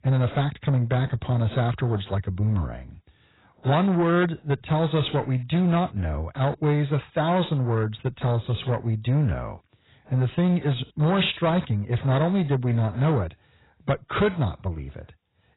And in the fact coming back upon us afterwards like a boomerang. One word that tells us what we do not know outweighs a thousand words that tells us what we do know. And the thing is more striking if not only did we not know it, but could not believe it.